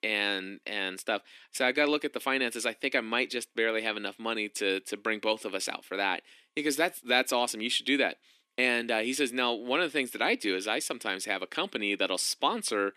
and and stuff. So I got to look at the finances. I think I might just barely have enough money to to bring both of us out for that." Because that's that's awesome. You should do that. And uh, he says, now, one of the things that I do is I sometimes have a company that'll sponsor